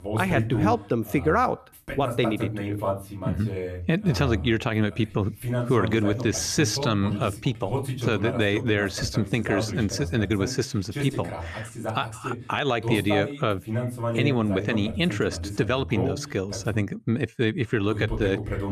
I had to help them figure out what they needed to do. Mm-hmm it sounds like you're talking about people who are good with this system of people so that they they're system thinkers and and they're good with systems of people I, I like the idea of anyone with any interest developing those skills I think if if you look at the